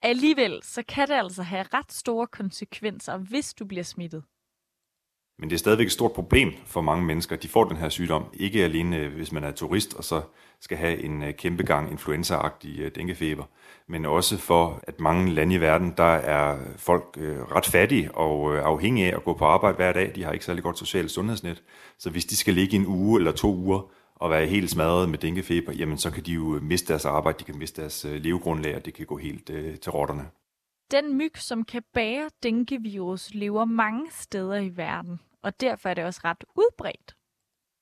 Alligevel, så kan det altså have ret store konsekvenser, hvis du bliver smittet. Men det er stadigvæk et stort problem for mange mennesker, de får den her sygdom. Ikke alene, hvis man er turist og så skal have en kæmpe gang influenza-agtig denkefeber, Men også for, at mange lande i verden, der er folk ret fattige og afhængige af at gå på arbejde hver dag. De har ikke særlig godt socialt sundhedsnet. Så hvis de skal ligge en uge eller to uger og være helt smadret med dænkefeber, jamen så kan de jo miste deres arbejde, de kan miste deres levegrundlag, og det kan gå helt til rotterne. Den myg, som kan bære denkevirus, lever mange steder i verden. Og derfor er det også ret udbredt.